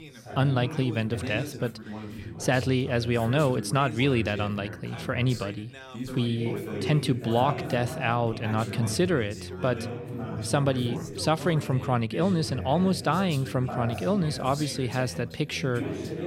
unlikely event of death but sadly as we all know it's not really that unlikely for anybody. We tend to block death out and not consider it, but somebody suffering from chronic illness and almost dying from chronic illness obviously has that picture